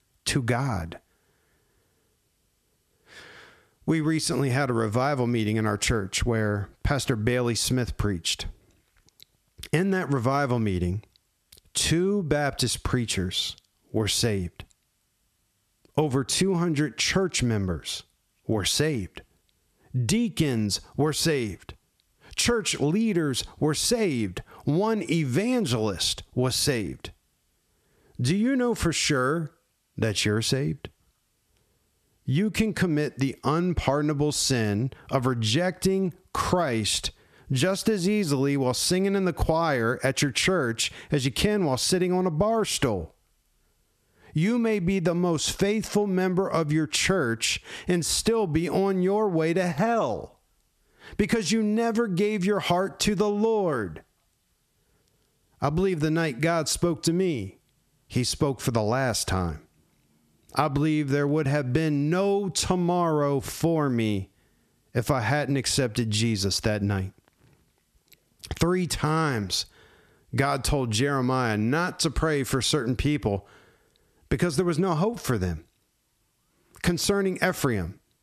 to God. We recently had a revival meeting in our church where Pastor Bailey Smith preached. In that revival meeting, two Baptist preachers were saved, over 200 church members were saved. Deacons were saved. Church leaders were saved. One evangelist was saved. Do you know for sure that you're saved? You can commit the unpardonable sin of rejecting Christ just as easily while singing in the choir at your church as you can while sitting on a bar stool. You may be the most faithful member of your church and still be on your way to hell because you never gave your heart to the Lord. I believe the night God spoke to me, he spoke for the last time. I believe there would have been no tomorrow for me if I hadn't accepted Jesus that night. Three times, God told Jeremiah not to pray for certain people. Because there was no hope for them. Concerning Ephraim,